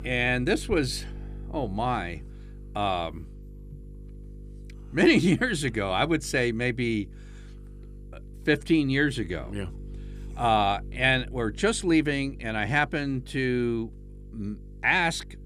And this was, oh my, um, many years ago. I would say maybe 15 years ago. Yeah. Uh, and we're just leaving, and I happened to m- ask